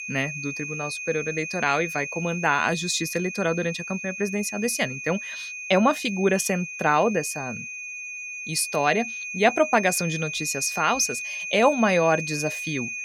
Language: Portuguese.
né? Do Tribunal Superior Eleitoral e vai comandar a justiça eleitoral durante a campanha presidencial desse ano. Então, é uma figura central dessa história. E a propagação de notícias falsas é o maior desafio.